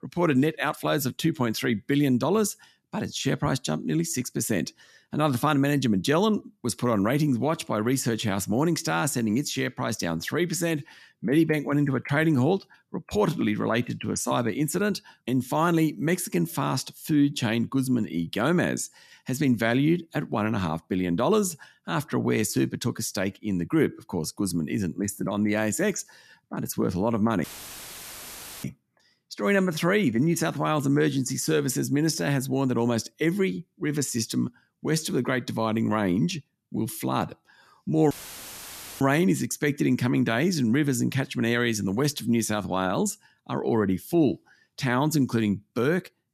reported net outflows of $2.3 billion. But its share price jumped nearly 6%. Another fund manager, Magellan, was put on ratings watch by Research House Morningstar, sending its share price down 3%. Medibank went into a trading halt, reportedly related to a cyber incident. And finally, Mexican fast food chain Guzman E. Gomez has been valued at $1.5 billion after Aware Super took a stake in the group. Of course, Guzman isn't listed on the ASX, but it's worth a lot of money. Story number 3. The New South Wales Emergency Services Minister has warned that almost every river system west of the Great Dividing Range will flood. More rain is expected in coming days and rivers and catchment areas in the west of New South Wales are already full. Towns including Burke